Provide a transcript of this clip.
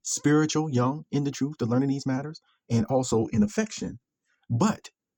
spiritual, young in the truth, to learning these matters, and also in affection. But